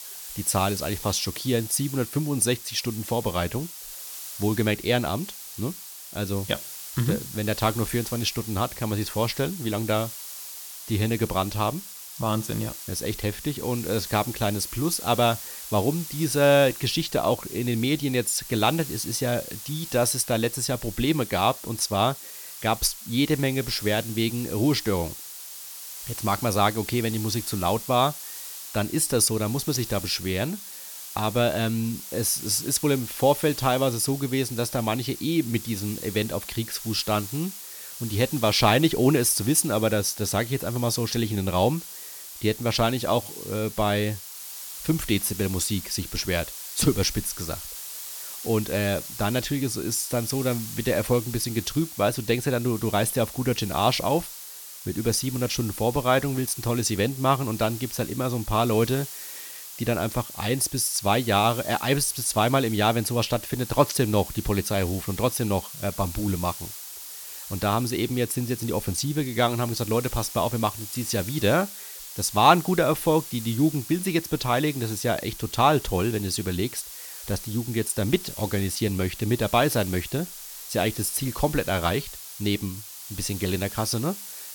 die Zahl ist eigentlich fast schockierend. 765 Stunden Vorbereitung. Wohlgemerkt Ehrenamt. Ne? Also ja. mhm. de, wenn der Tag nur 24 Stunden hat, kann man sich vorstellen, wie lange da die Hände gebrannt haben. Wahnsinn, ja. Das ist echt heftig. Und es gab ein kleines Plus. Aber warum diese Geschichte auch in den Medien jetzt gelandet ist, ist ja die, dass es da letztes Jahr Probleme gab. Und zwar gab es jede Menge Beschwerden wegen Ruhestörung. Jetzt mag man sagen, okay, wenn die Musik zu laut war, dann ist das so, dann muss man sich da beschweren. Aber ähm, es, es ist wohl im Vorfeld teilweise so gewesen, dass da manche eh mit diesem Event auf Kriegsfuß standen. Und die hätten wahrscheinlich, ohne es zu wissen, aber das, das sage ich jetzt einfach mal so, stelle ich in den Raum, die hätten wahrscheinlich auch äh, bei 5 Dezibel Musik sich beschwert. So überspitzt gesagt. Und äh, dann natürlich ist es dann so, dann wird der Erfolg ein bisschen getrübt. Weißt du, du denkst ja dann, du, du reißt ja auf guter Gin Arsch auf. Mit über 700 Stunden Vorbereitung willst ein tolles Event machen. Und dann gibt es halt immer so ein paar Leute, die dann einfach eins bis zwei Jahre, äh, eins bis zweimal im Jahr, wenn sowas stattfindet, trotzdem noch die Polizei rufen und trotzdem noch äh, Bambule machen. Und da haben sie eben jetzt, sind sie jetzt in die Offensive gegangen und haben gesagt: Leute, passt mal auf, wir machen jetzt dieses Jahr wieder. Das war ein guter Erfolg. Die, die Jugend will sich jetzt beteiligen. Das ist ja echt total toll, wenn du es überlegst, dass die Jugend jetzt da mit organisieren möchte, mit dabei sein möchte. Das ist ja eigentlich das Ziel komplett erreicht, neben ein bisschen Geld in der Kasse, ne?